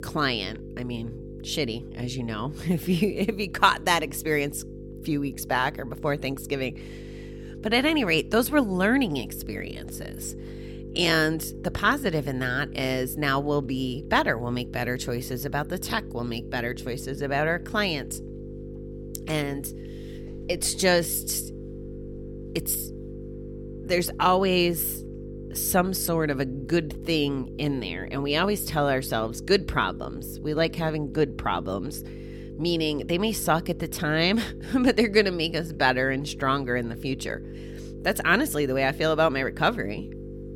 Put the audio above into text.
client. I mean, shitty as you know. If you if you caught that experience a few weeks back or before Thanksgiving. But at any rate, those were learning experiences. And the positive in that is now we'll be better. We'll make better choices about the tech. We'll make better choices about our clients. And it's just it's there's always some sort of a good thing in there, and we always tell ourselves good problems we like having good problems, meaning they may suck at the time, but they're going to make us better and stronger in the future that's honestly the way I feel about my recovery